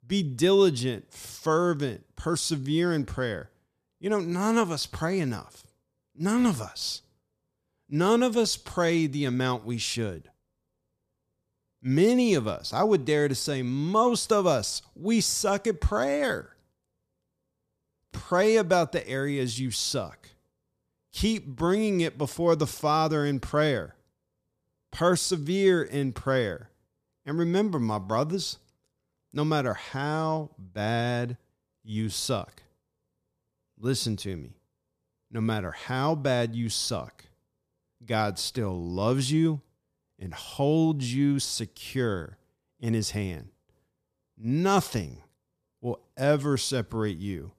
Be diligent, fervent, persevere in prayer. You know, none of us pray enough. None of us. None of us pray the amount we should. Many of us, I would dare to say, most of us, we suck at prayer. Pray about the areas you suck. Keep bringing it before the Father in prayer. Persevere in prayer. And remember, my brothers, no matter how bad you suck, listen to me. No matter how bad you suck, God still loves you and holds you secure in his hand. Nothing will ever separate you